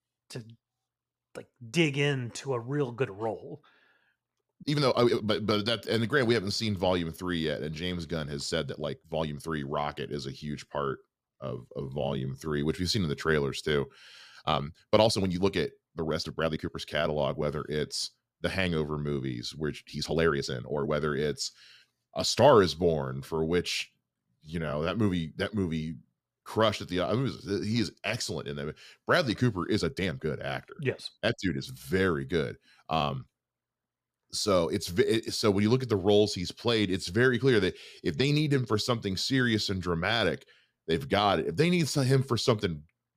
to like dig into a real good role even though but but that and the grant we haven't seen volume three yet and james gunn has said that like volume three rocket is a huge part of, of volume three which we've seen in the trailers too um but also when you look at the rest of bradley cooper's catalog whether it's the hangover movies which he's hilarious in or whether it's a star is born for which you know that movie that movie crushed at the I mean, he is excellent in that. Bradley Cooper is a damn good actor. Yes. That dude is very good. Um so it's so when you look at the roles he's played, it's very clear that if they need him for something serious and dramatic, they've got it. If they need him for something